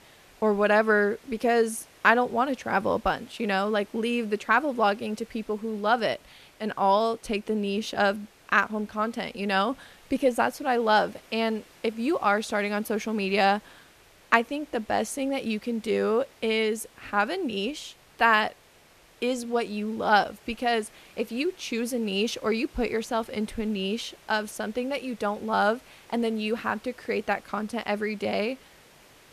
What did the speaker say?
or whatever because I don't want to travel a bunch, you know? Like, leave the travel vlogging to people who love it and all take the niche of at home content, you know? Because that's what I love. And if you are starting on social media, I think the best thing that you can do is have a niche that. Is what you love because if you choose a niche or you put yourself into a niche of something that you don't love and then you have to create that content every day,